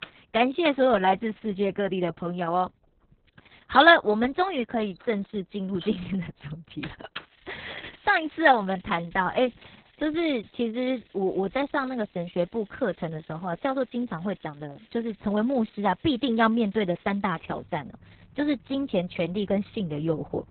？感谢所有来自世界各地的朋友哦。好了，我们终于可以正式进入今天的主题了。上一次啊，我们谈到，哎、欸，就是其实我我在上那个神学部课程的时候啊，教授经常会讲的，就是成为牧师啊，必定要面对的三大挑战呢、啊，就是金钱、权力跟性的诱惑